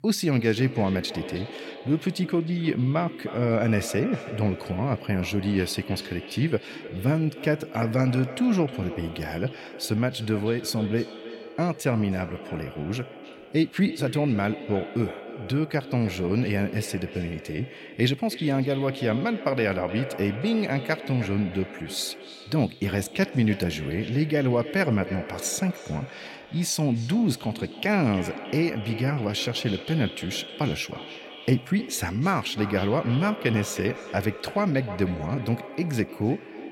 aussi engagé pour un match d'été. Le petit Kobe marque euh, un essai dans le coin après un joli séquence collective. 24 à 22 toujours pour les Pays-Galles. Ce match devrait sembler interminable pour les Rouges. Et puis ça tourne mal pour eux deux cartons jaunes et un essai de pénalité, et je pense qu'il y a un gallois qui a mal parlé à l'arbitre, et bing un carton jaune de plus. Donc il reste quatre minutes à jouer, les gallois perdent maintenant par cinq points, ils sont douze contre quinze, et Bigard va chercher le pénaltush, pas le choix. Et puis ça marche, les gallois marquent un essai avec trois mecs de moins, donc execo,